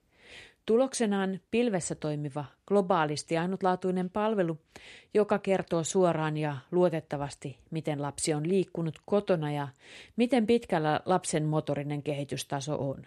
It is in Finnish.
Tuloksena pilvessä toimiva globaalisti ainutlaatuinen palvelu, joka kertoo suoraan ja luotettavasti, miten lapsi on liikkunut kotona ja miten pitkällä lapsen motorinen kehitystaso on.